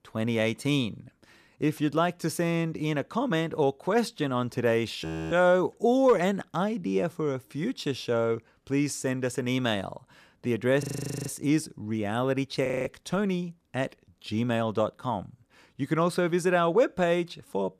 If you'd like to send in a comment or question on today's show or an idea for a future show, please send us an email. The address is realitychecktony at gmail.com. You can also visit our webpage for